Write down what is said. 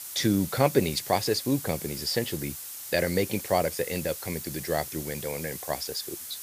to companies, processed food companies, essentially that are making products that end up coming through the drive through window and then processed foods